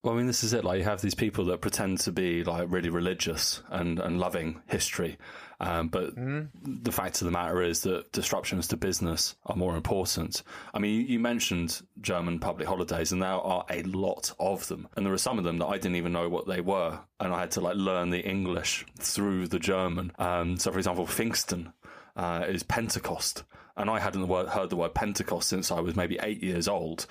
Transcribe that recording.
Well, I mean, this is it. Like you have these people that pretend to be like really religious and and loving history. Um, but mm. the fact of the matter is that disruptions to business are more important. I mean, you, you mentioned German public holidays, and there are a lot of them, and there are some of them that I didn't even know what they were, and I had to like learn the English through the German. Um, so, for example, Pfingsten uh, is Pentecost, and I hadn't word, heard the word Pentecost since I was maybe eight years old.